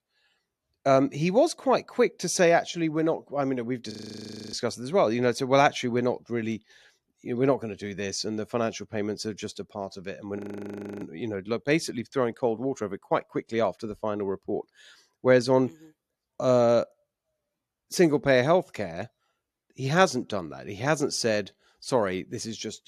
um, he was quite quick to say actually we're not I mean we've discussed this as well you know so well actually we're not really you know, we're not going to do this and the financial payments are just a part of it and when you know basically throwing cold water over it quite quickly after the final report whereas on mm-hmm. uh single payer health care he hasn't done that. He hasn't said, "Sorry, this is just